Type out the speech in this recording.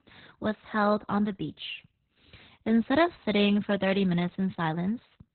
was held on the beach. Instead of sitting for 30 minutes in silence,